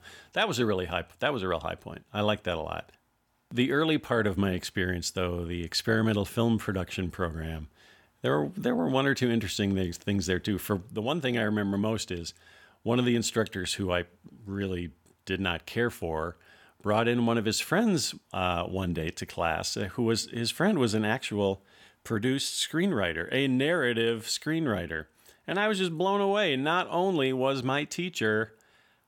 that was a really high, That was a real high point. I liked that a lot. The early part of my experience, though, the experimental film production program, there were, there were one or two interesting things there too. For the one thing I remember most is, one of the instructors who I really did not care for, brought in one of his friends uh, one day to class, uh, who was his friend was an actual produced screenwriter, a narrative screenwriter. And I was just blown away. Not only was my teacher